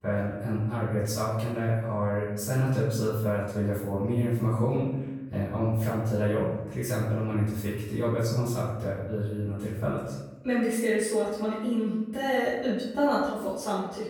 en arbetssökande har signat upp sig för att vilja få mer information om framtida jobb, till exempel om man inte fick det jobbet som man sökte vid det givna tillfället. Men visst är det så att man inte utan att ha fått